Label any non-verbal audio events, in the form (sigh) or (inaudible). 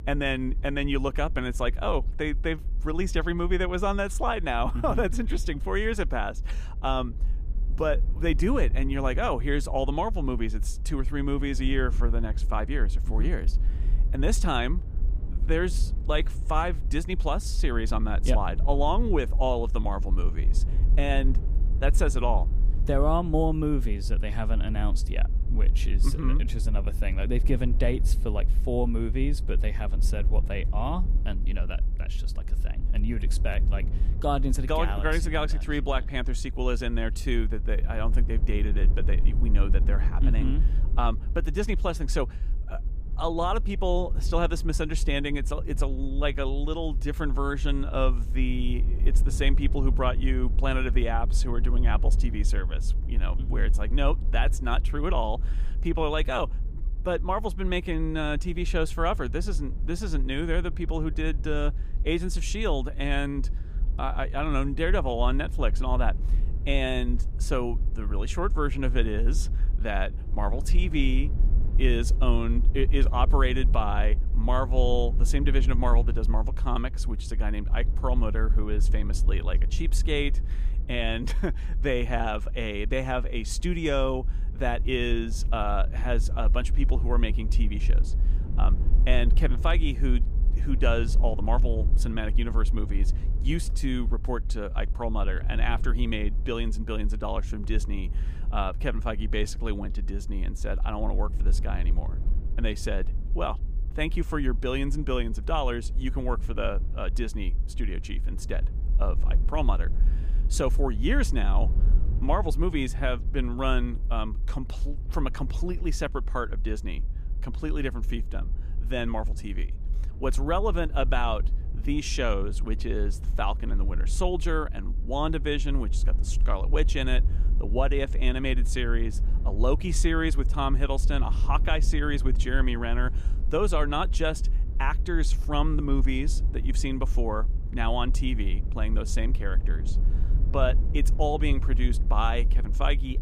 and then and then you look up and it's like, oh they they've released every movie that was on that slide now. Mm-hmm. (laughs) oh that's interesting. four years have passed um, but they do it and you're like, oh, here's all the Marvel movies. it's two or three movies a year for the next five years or four mm-hmm. years. And this time there's like five Disney Plus series on that yep. slide along with all of the Marvel movies and that says it all there are more movies that they haven't announced yet which is mm-hmm. which is another thing like they've given dates for like four movies but they haven't said what they are and you know that that's just like a thing and you would expect like Guardians of the Gal- Galaxy Guardians of the Galaxy, Galaxy 3 Black know. Panther sequel is in there too that they, I don't think they've dated it but they, we know that they're happening mm-hmm. um, but the Disney Plus thing so a lot of people still have this misunderstanding it's a, it's a like a little different version of the it's the same people who brought you planet of the apps who are doing apple's tv service you know mm-hmm. where it's like no nope, that's not true at all people are like oh but marvel's been making uh, tv shows forever this isn't this isn't new they're the people who did uh, agents of shield and uh, I, I don't know daredevil on netflix and all that and so the really short version of it is that marvel tv is owned is operated by Marvel the same division of Marvel that does Marvel Comics which is a guy named Ike Perlmutter who is famously like a cheapskate and they have a they have a studio that is uh has a bunch of people who are making TV shows um and Kevin Feige who who does all the Marvel Cinematic Universe movies used to report to Ike Perlmutter. And after he made billions and billions of dollars from Disney, uh, Kevin Feige basically went to Disney and said, I don't want to work for this guy anymore. And they said, Well, thank you for your billions and billions of dollars. You can work for the uh, Disney studio chief instead of Ike Perlmutter. So for years now, Marvel's movies have been run um, compl- from a completely separate part of Disney, completely different fiefdom than Marvel TV. What's relevant about these shows, which is The Falcon and the Winter Soldier and WandaVision, which has got the Scarlet Witch in it, the What If animated series, a Loki series with Tom Hiddleston, a Hawkeye series with Jeremy Renner, those are not just actors from the movies that you've seen before, now on TV, playing those same characters, but it's all being produced by Kevin Feige